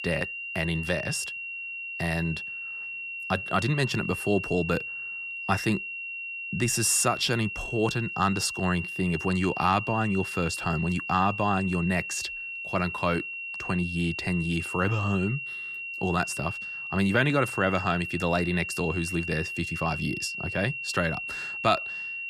debt and invest and I, I didn't mention it before paul but i think this is such an important underscoring thing of when you are buying your first home when you are buying your next quote unquote 20 year 10 year forever home all that stuff i mean you've only got a forever home if you're the lady next door who's lived there 55 years okay straight up but